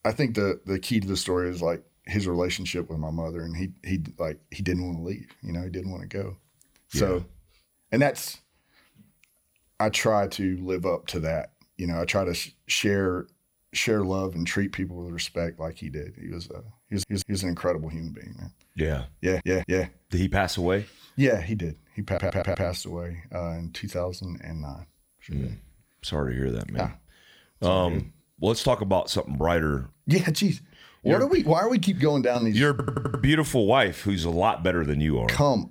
think the the key to the story is like his relationship with my mother, and he he like he didn't want to leave, you know, he didn't want to go. So, yeah. and that's, I try to live up to that, you know, I try to share share love and treat people with respect like he did. He was a he was an incredible human being, man. Yeah. Yeah. Did he pass away? Yeah, he did. He passed away uh, in two thousand and nine. Sorry sure mm-hmm. to hear that, man. Ah, um well, let's talk about something brighter. Yeah, geez. What are we why are we keep going down these Your beautiful wife who's a lot better than you are? Come